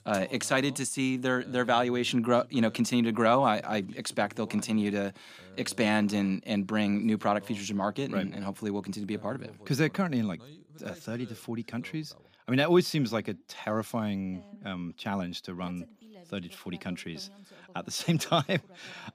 excited to see their their valuation grow, you know, continue to grow. I, I expect they'll continue to expand and and bring new product features to market, right. and, and hopefully we'll continue to be a part of it. Because they're currently in like. Uh, thirty to forty countries. I mean, it always seems like a terrifying um, challenge to run thirty to forty countries at the same time.